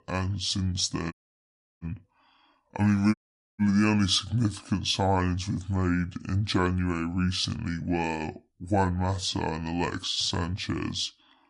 and since then. I mean, really, the only significant signings we've made in January recently were Juan Mata and Alexis Sanchez.